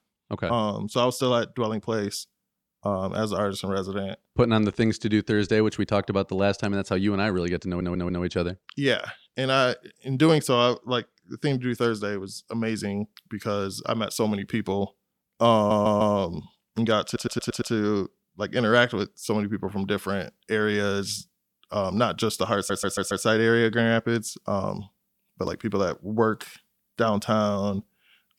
Okay, um, so I was still at Dwelling Place, um, as an artist and resident, putting on the things to do Thursday, which we talked about the last time, and that's how you and I really get to know each other. Yeah, and I, in doing so, I like the thing to do Thursday was amazing because I met so many people, um, and got to like interact with so many people from different areas. Um, not just the hard side area of grand rapids um, but like people that work downtown